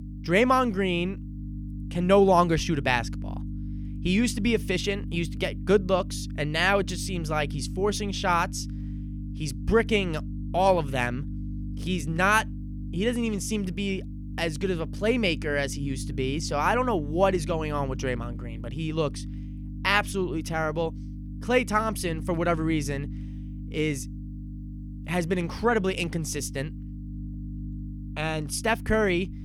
Draymond Green can no longer shoot a basketball. He used to be efficient, he used to get good looks, and now it just seems like he's forcing shots, he's bricking all of them. He's not he doesn't even seem to be as good of a playmaker as he used to be. So I don't know what is going on with Draymond Green, but he looks absolutely terrible. Klay Thompson, for whatever reason, is has been incredibly inconsistent. And Steph Curry.